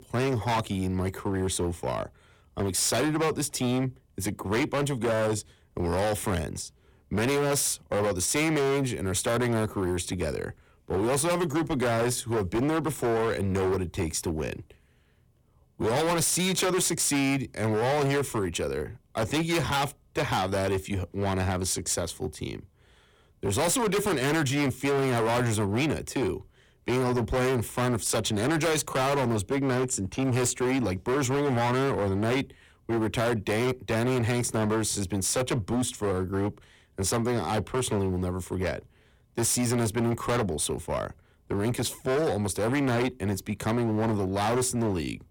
playing hockey in my career so far. I'm excited about this team. It's a great bunch of guys and we're all friends. Many of us are about the same age and are starting our careers together, but we also have a group of guys who have been there before and know what it takes to win. We all want to see each other succeed and we're all here for each other. I think you have to have that if you want to have a successful team. There's also a different energy and feeling at Rogers Arena, too. Being able to play in front of such an energized crowd on those big nights in team history, like Burr's Ring of Honor or the night we retired Dan- Danny and Hank's numbers, has been such a boost for our group and something I personally will never forget. This season has been incredible so far. The rink is full almost every night, and it's becoming one of the loudest in the league.